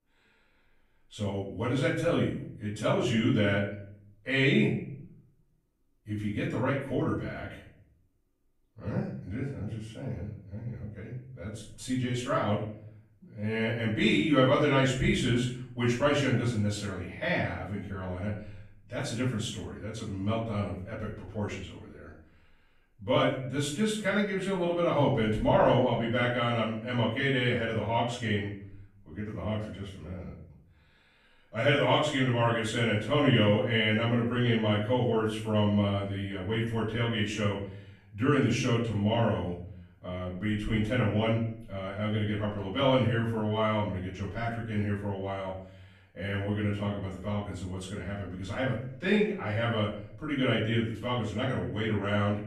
so what does that tell you it tells you that a if you get the right quarterback, uh, I'm, just, I'm just saying, yeah, yeah, okay, that's C.J. Stroud. And B, you have other nice pieces, which Bryce Young doesn't necessarily have in Carolina. That's a different story. That's a meltdown of epic proportions over there. But this just kind of gives you a little bit of hope. And tomorrow, I'll be back on MLK Day ahead of the Hawks game. We'll get to the Hawks in just a minute. I head the Hawks game tomorrow against San Antonio, and I'm going to bring in my cohorts from uh, the uh, Wade Ford Tailgate Show during the show tomorrow uh, between 10 and 1. Uh, I'm going to get Harper Labelle in here for a while. I'm going to get Joe Patrick in here for a while, and we're going to talk about the Falcons and what's going to happen. Because I have a, think I have a pretty good idea that the Falcons are not going to wait around